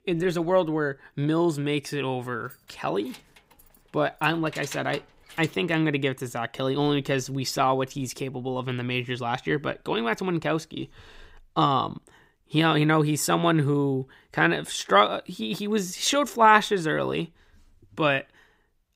there's a world where mills makes it over kelly but i'm like i said i I think I'm going to give it to Zach Kelly, only because we saw what he's capable of in the majors last year. But going back to Winkowski, um, you know, you know, he's someone who kind of struck. He, he was showed flashes early, but